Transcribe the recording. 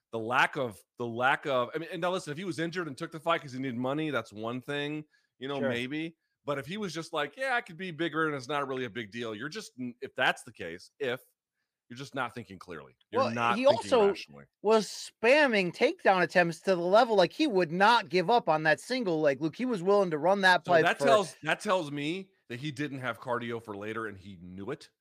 the lack of the lack of I mean and now listen if he was injured and took the fight cuz he needed money, that's one thing, you know, sure. maybe. But if he was just like, "Yeah, I could be bigger and it's not really a big deal." You're just if that's the case, if you're just not thinking clearly you're well, not he thinking also rationally. was spamming takedown attempts to the level like he would not give up on that single like Luke, he was willing to run that play so that, for- tells, that tells me that he didn't have cardio for later and he knew it